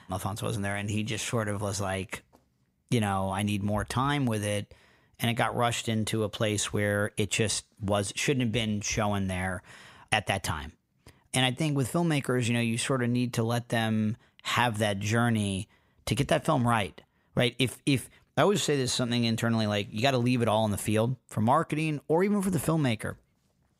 Alphonse wasn't there. And he just sort of was like, you know, I need more time with it, and it got rushed into a place where it just was shouldn't have been shown there at that time. And I think with filmmakers, you know, you sort of need to let them have that journey to get that film right, right? If if I always say this something internally, like you got to leave it all in the field for marketing or even for the filmmaker,